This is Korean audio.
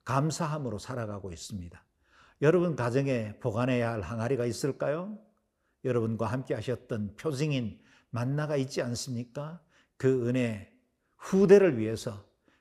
감사함으로 살아가고 있습니다. 여러분 가정에 보관해야 할 항아리가 있을까요? 여러분과 함께 하셨던 표징인 만나가 있지 않습니까? 그 은혜 후대를 위해서